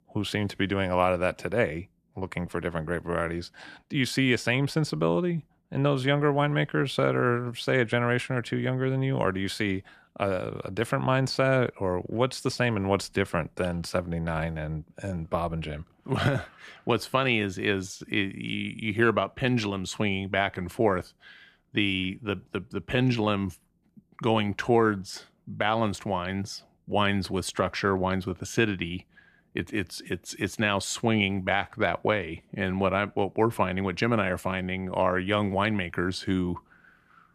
Who seem to be doing a lot of that today, looking for different grape varieties. Do you see a same sensibility in those younger winemakers that are, say, a generation or two younger than you, or do you see a, a different mindset? Or what's the same and what's different than '79 and, and Bob and Jim? what's funny is is it, you hear about pendulum swinging back and forth, the, the, the, the pendulum going towards balanced wines, wines with structure, wines with acidity. It, it's it's it's now swinging back that way, and what I what we're finding, what Jim and I are finding, are young winemakers who